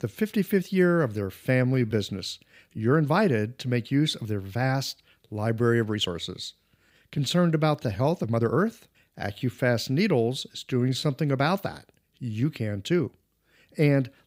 the 55th year of their family business. You're invited to make use of their vast library of resources. Concerned about the health of Mother Earth? AccuFast Needles is doing something about that. You can too. And